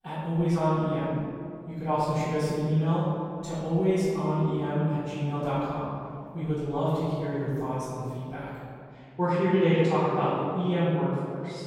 at AlwaysOnEM. You could also shoot us an email to alwaysonem at gmail.com. We would love to hear your thoughts and feedback. We're here today to talk about the EM workforce.